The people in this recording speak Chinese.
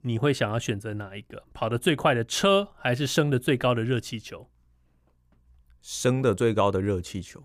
你会想要选择哪一个？跑得最快的车，还是升的最高的热气球？升的最高的热气球